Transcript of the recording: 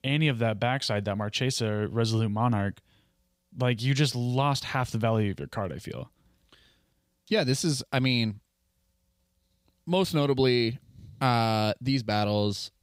any of that backside, that Marchesa Resolute Monarch, like you just lost half the value of your card, I feel. Yeah, this is, I mean, most notably, uh, these battles